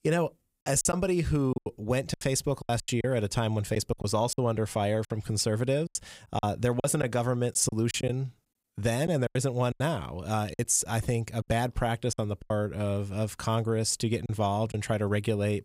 you know, as somebody who went to Facebook last year at a time when Facebook was also under fire from conservatives, uh, there wasn't a government solution then and there isn't one now uh, it's i think a bad practice on the part of, of congress to get involved and try to regulate